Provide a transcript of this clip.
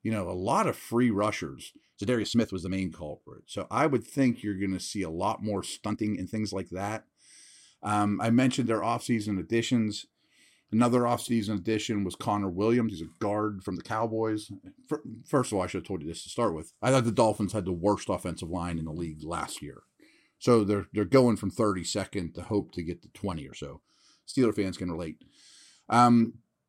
you know a lot of free rushers zadarius smith was the main culprit so i would think you're going to see a lot more stunting and things like that um, i mentioned their offseason additions another offseason addition was connor williams he's a guard from the cowboys first of all i should have told you this to start with i thought the dolphins had the worst offensive line in the league last year so they're, they're going from 32nd to hope to get to 20 or so steeler fans can relate um,